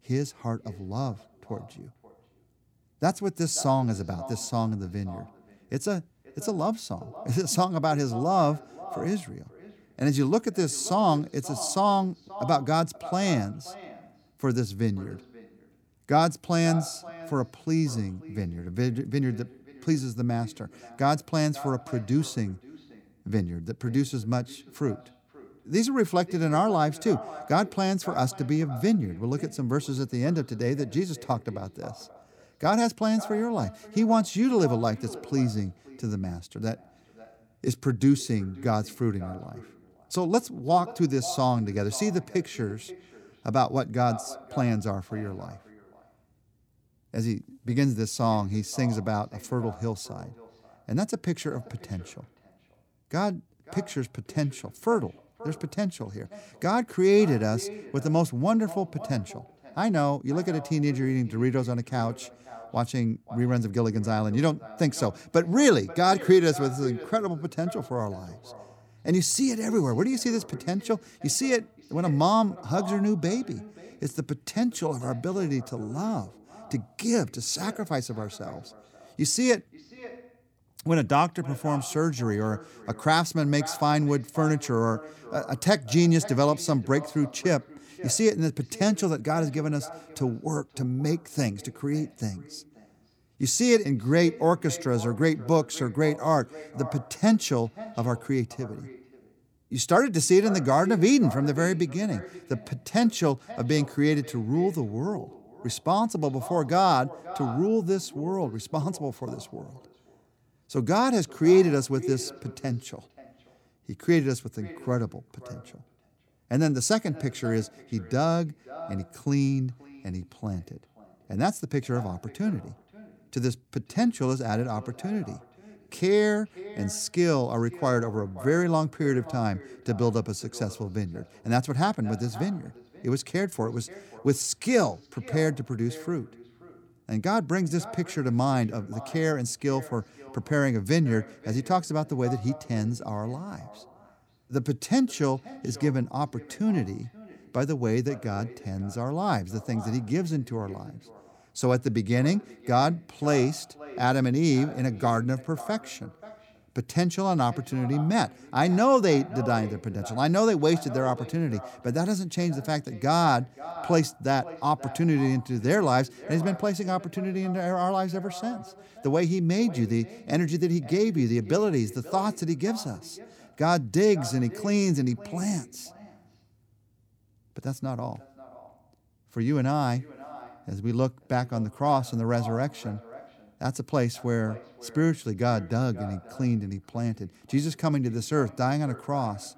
his heart of love towards you. That's what this song is about, this song of the vineyard. It's a it's a love song. It's a song about his love for Israel. And as you look at this song, it's a song about God's plans for this vineyard. God's plans for a pleasing vineyard, a vineyard that pleases the master. God's plans for a producing vineyard that produces much fruit. These are reflected in our lives too. God plans for us to be a vineyard. We'll look at some verses at the end of today that Jesus talked about this. God has plans for your life. He wants you to live a life that's pleasing to the master, that is producing God's fruit in your life. So let's walk through this song together. See the pictures about what God's plans are for your life. As he begins this song, he sings about a fertile hillside. And that's a picture of potential. God pictures potential, fertile. There's potential here. God created us with the most wonderful potential. I know, you look at a teenager eating Doritos on a couch, watching reruns of Gilligan's Island, you don't think so. But really, God created us with this incredible potential for our lives. And you see it everywhere. Where do you see this potential? You see it when a mom hugs her new baby. It's the potential of our ability to love. To give, to sacrifice of ourselves. You see it when a doctor performs surgery or a craftsman makes fine wood furniture or a tech genius develops some breakthrough chip. You see it in the potential that God has given us to work, to make things, to create things. You see it in great orchestras or great books or great art, the potential of our creativity. You started to see it in the Garden of Eden from the very beginning, the potential of being created to rule the world. Responsible before God to rule this world, responsible for this world. So, God has created us with this potential. He created us with incredible potential. And then the second picture is He dug and He cleaned and He planted. And that's the picture of opportunity. To this potential is added opportunity. Care and skill are required over a very long period of time to build up a successful vineyard. And that's what happened with this vineyard. It was cared for. It was with skill prepared to produce fruit. And God brings this picture to mind of the care and skill for preparing a vineyard as He talks about the way that He tends our lives. The potential is given opportunity by the way that God tends our lives, the things that He gives into our lives. So at the beginning, God placed Adam and Eve in a garden of perfection. Potential and opportunity met. I know they denied their potential. I know they wasted their opportunity, but that doesn't change the fact that God placed that opportunity into their lives and He's been placing opportunity into our lives ever since. The way He made you, the energy that He gave you, the abilities, the thoughts that He gives us. God digs and He cleans and He plants. But that's not all. For you and I, as we look back on the cross and the resurrection, that's a place where. Spiritually God dug and he cleaned and he planted. Jesus coming to this earth, dying on a cross